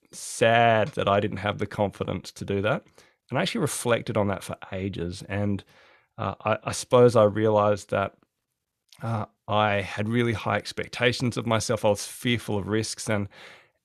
sad that I didn't have the confidence to do that. And I actually reflected on that for ages. And uh, I, I suppose I realized that uh, I had really high expectations of myself. I was fearful of risks and